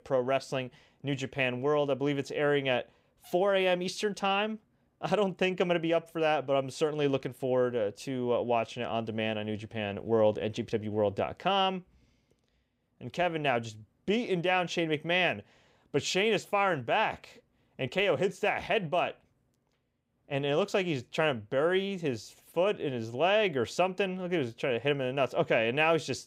Pro Wrestling. New Japan World. I believe it's airing at 4 a.m. Eastern Time. I don't think I'm going to be up for that, but I'm certainly looking forward to watching it on demand on New Japan World at GPWWorld.com. And Kevin now just beating down Shane McMahon, but Shane is firing back. And KO hits that headbutt, and it looks like he's trying to bury his foot in his leg or something. Look at was trying to hit him in the nuts. Okay, and now he's just